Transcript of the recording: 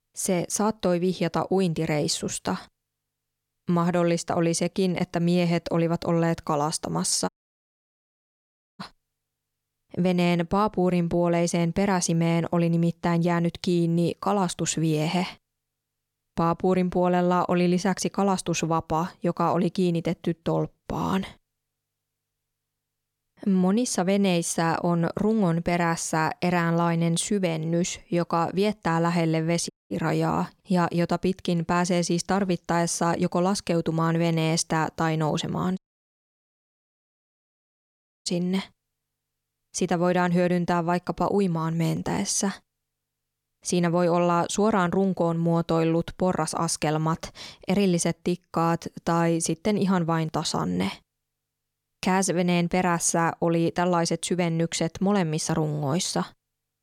Se saattoi vihjata uintireissusta. Mahdollista oli sekin, että miehet olivat olleet kalastamassa. Veneen paapuurin puoleiseen peräsimeen oli nimittäin jäänyt kiinni kalastusviehe. Paapuurin puolella oli lisäksi kalastusvapa, joka oli kiinnitetty tolppaan. Monissa veneissä on rungon perässä eräänlainen syvennys, joka viettää lähelle vesirajaa ja jota pitkin pääsee siis tarvittaessa joko laskeutumaan veneestä tai nousemaan sinne. Sitä voidaan hyödyntää vaikkapa uimaan mentäessä. Siinä voi olla suoraan runkoon muotoillut porrasaskelmat, erilliset tikkaat tai sitten ihan vain tasanne. Käsveneen perässä oli tällaiset syvennykset molemmissa rungoissa.